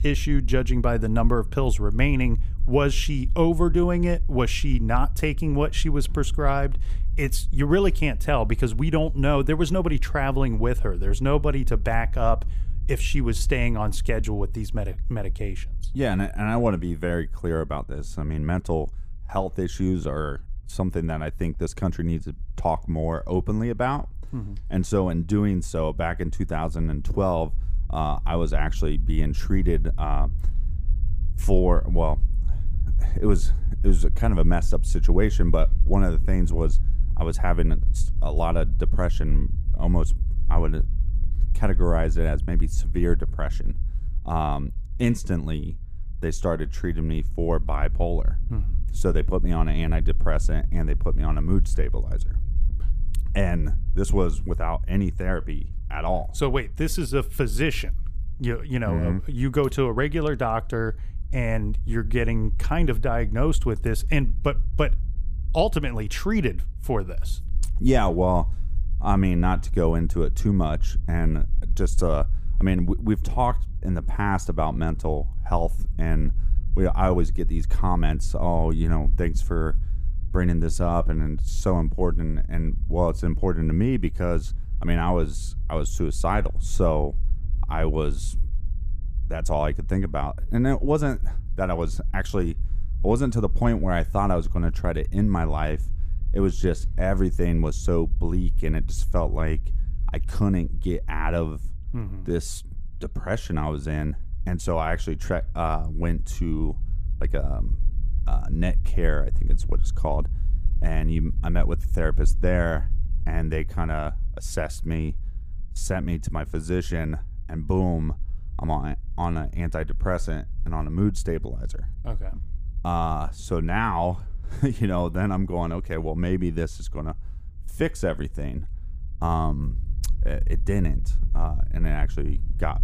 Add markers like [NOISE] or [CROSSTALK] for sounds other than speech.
issued, judging by the number of pills remaining, was she overdoing it? Was she not taking what she was mm-hmm. prescribed? It's, you really can't tell because we don't know. There was nobody traveling with her. There's nobody to back up if she was staying on schedule with these medi- medications. Yeah. And I, and I want to be very clear about this. I mean, mental. Health issues are something that I think this country needs to talk more openly about, mm-hmm. and so in doing so, back in 2012, uh, I was actually being treated uh, for. Well, it was it was a kind of a messed up situation, but one of the things was I was having a lot of depression. Almost I would categorize it as maybe severe depression. Um, instantly they started treating me for bipolar mm-hmm. so they put me on an antidepressant and they put me on a mood stabilizer and this was without any therapy at all so wait this is a physician you, you know mm-hmm. you go to a regular doctor and you're getting kind of diagnosed with this and but but ultimately treated for this yeah well i mean not to go into it too much and just uh i mean we, we've talked in the past about mental Health and we—I always get these comments. Oh, you know, thanks for bringing this up, and it's so important. And well, it's important to me because I mean, I was—I was suicidal. So I was—that's all I could think about. And it wasn't that I was actually it wasn't to the point where I thought I was going to try to end my life. It was just everything was so bleak, and it just felt like I couldn't get out of mm-hmm. this depression I was in. And so I actually tre- uh, went to like a, a net care, I think it's what it's called. And you, I met with the therapist there and they kind of assessed me, sent me to my physician, and boom, I'm on an on antidepressant and on a mood stabilizer. Okay. Uh, so now, [LAUGHS] you know, then I'm going, okay, well, maybe this is going to fix everything. Um, it, it didn't. Uh, and it actually got